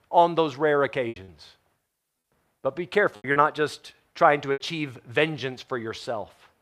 on those rare occasions. But be careful. You're not just trying to achieve vengeance for yourself.